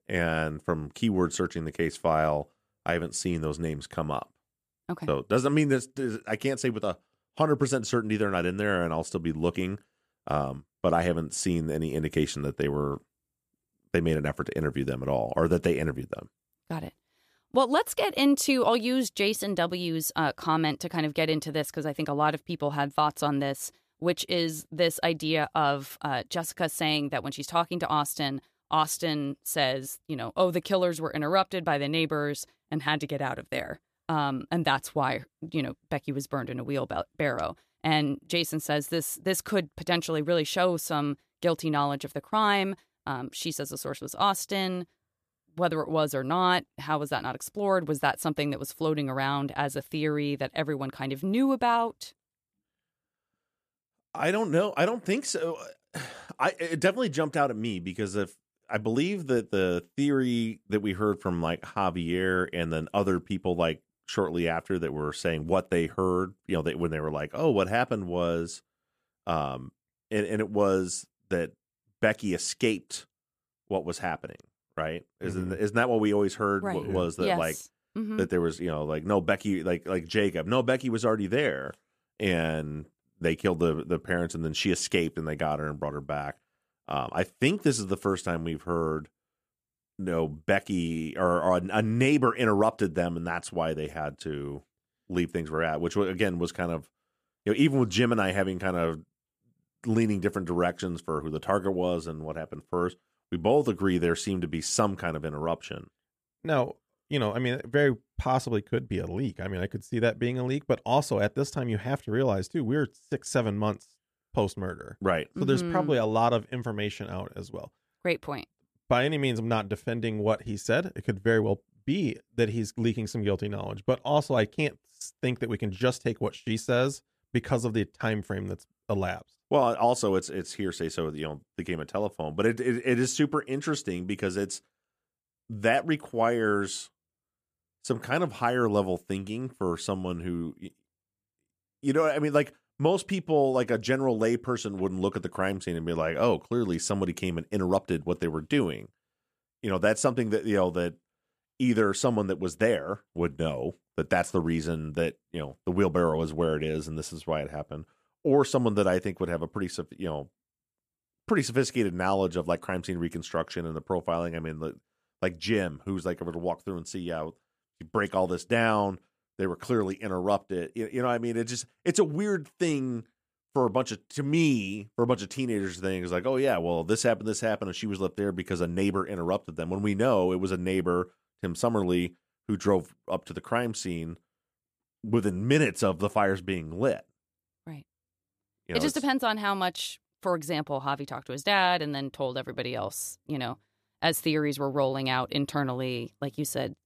and from keyword searching the case file, I haven't seen those names come up. Okay, so doesn't mean that does, I can't say with a 100% certainty they're not in there, and I'll still be looking. Um, but I haven't seen any indication that they were, they made an effort to interview them at all or that they interviewed them. Got it. Well, let's get into, I'll use Jason W.'s uh, comment to kind of get into this because I think a lot of people had thoughts on this, which is this idea of uh, Jessica saying that when she's talking to Austin, Austin says, you know, oh, the killers were interrupted by the neighbors and had to get out of there. Um, and that's why you know Becky was burned in a wheelbarrow. And Jason says this this could potentially really show some guilty knowledge of the crime. Um, she says the source was Austin. Whether it was or not, how was that not explored? Was that something that was floating around as a theory that everyone kind of knew about? I don't know. I don't think so. I it definitely jumped out at me because if I believe that the theory that we heard from like Javier and then other people like shortly after that were saying what they heard you know they, when they were like oh what happened was um and, and it was that becky escaped what was happening right mm-hmm. isn't is isn't that what we always heard right. what yeah. was that yes. like mm-hmm. that there was you know like no becky like like jacob no becky was already there and they killed the the parents and then she escaped and they got her and brought her back um i think this is the first time we've heard no, Becky or, or a neighbor interrupted them, and that's why they had to leave things where we're at. Which again was kind of, you know, even with Jim and I having kind of leaning different directions for who the target was and what happened first, we both agree there seemed to be some kind of interruption. Now, you know, I mean, it very possibly could be a leak. I mean, I could see that being a leak, but also at this time you have to realize too we're six seven months post murder, right? So mm-hmm. there's probably a lot of information out as well. Great point by any means i'm not defending what he said it could very well be that he's leaking some guilty knowledge but also i can't think that we can just take what she says because of the time frame that's elapsed well also it's, it's here say so you know the game of telephone but it, it it is super interesting because it's that requires some kind of higher level thinking for someone who you know i mean like most people, like a general lay person, wouldn't look at the crime scene and be like, "Oh, clearly somebody came and interrupted what they were doing." You know, that's something that you know that either someone that was there would know that that's the reason that you know the wheelbarrow is where it is, and this is why it happened, or someone that I think would have a pretty you know, pretty sophisticated knowledge of like crime scene reconstruction and the profiling. I mean, like Jim, who's like able to walk through and see, yeah, you break all this down they were clearly interrupted you know i mean it just it's a weird thing for a bunch of to me for a bunch of teenagers things like oh yeah well this happened this happened and she was left there because a neighbor interrupted them when we know it was a neighbor tim summerlee who drove up to the crime scene within minutes of the fires being lit right you know, it just depends on how much for example javi talked to his dad and then told everybody else you know as theories were rolling out internally like you said